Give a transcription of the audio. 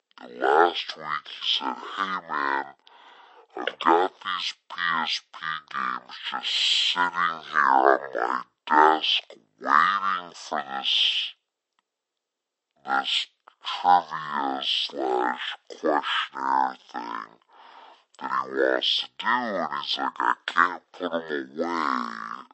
last week he said, hey man, I've got these PSP games just sitting here on my desk waiting for this this trivia slash questionnaire thing that he wants to do, and he's like, I can't put them away